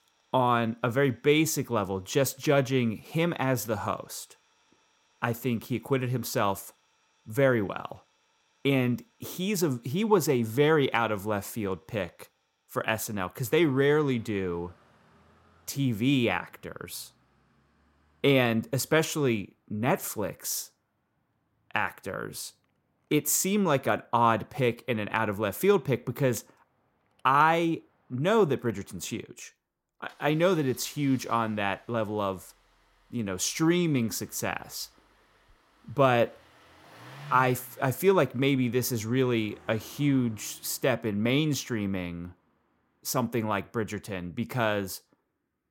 on a very basic level, just judging him as the host, I think he acquitted himself very well and he's a he was a very out of left field pick for SNL cuz they rarely do tv actors and especially netflix actors it seemed like an odd pick and an out of left field pick because i know that bridgerton's huge i know that it's huge on that level of you know streaming success but I, f- I feel like maybe this is really a huge step in mainstreaming something like Bridgerton because